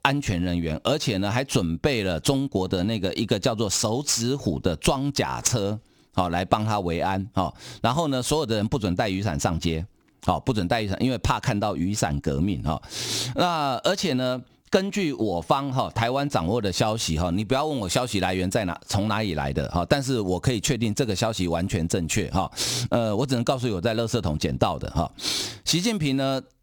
安全人员，而且呢，还准备了中国的那个一个叫做“手指虎”的装甲车，哦，来帮他维安哦。然后呢，所有的人不准带雨伞上街，哦，不准带雨伞，因为怕看到雨伞革命哦。那、啊、而且呢？根据我方哈台湾掌握的消息哈，你不要问我消息来源在哪，从哪里来的哈，但是我可以确定这个消息完全正确哈。呃，我只能告诉我在垃圾桶捡到的哈。习近平呢